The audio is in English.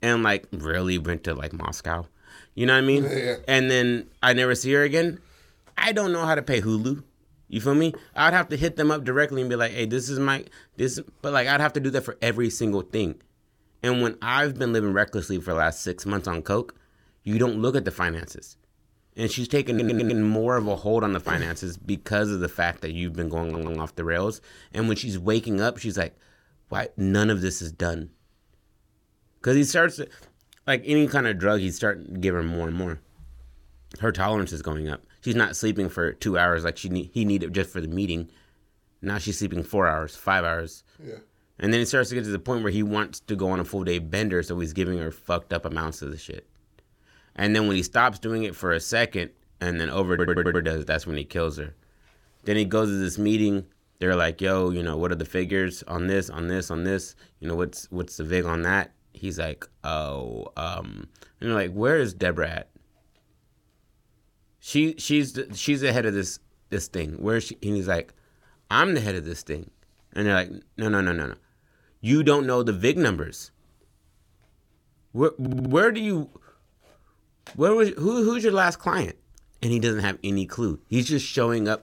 and like really went to like Moscow. You know what I mean? Yeah. And then I never see her again. I don't know how to pay Hulu. You feel me? I'd have to hit them up directly and be like, hey, this is my, this, but like I'd have to do that for every single thing. And when I've been living recklessly for the last six months on Coke, you don't look at the finances. And she's taken more of a hold on the finances because of the fact that you've been going off the rails. And when she's waking up, she's like, why? None of this is done. Cause he starts to, like any kind of drug, he's starting to give her more and more. Her tolerance is going up. She's not sleeping for two hours like she need, he needed just for the meeting. Now she's sleeping four hours, five hours. Yeah. And then it starts to get to the point where he wants to go on a full-day bender, so he's giving her fucked-up amounts of the shit. And then when he stops doing it for a second and then overdoes it, that's when he kills her. Then he goes to this meeting. They're like, yo, you know, what are the figures on this, on this, on this? You know, what's what's the vig on that? He's like, oh. Um. And they're like, where is Deborah at? She she's the, she's the head of this this thing where she? And he's like, I'm the head of this thing, and they're like, no no no no no, you don't know the big numbers. Where where do you, where was who who's your last client, and he doesn't have any clue. He's just showing up